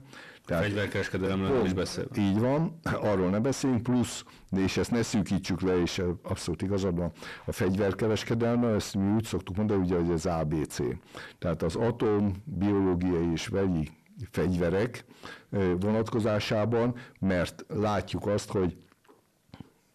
Fegyverkereskedelemről nem is beszélünk. Így van, arról ne beszéljünk, plusz és ezt ne szűkítsük le, és abszolút igazad van, a fegyverkereskedelme, ezt mi úgy szoktuk mondani, ugye, hogy az ABC. Tehát az atom, biológiai és vegyi fegyverek vonatkozásában, mert látjuk azt, hogy